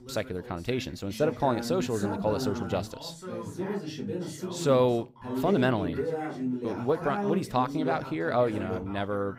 secular connotation. So instead of calling it socialism, they called it social justice. So fundamentally, what what he's talking about here? Oh, you know, I've never,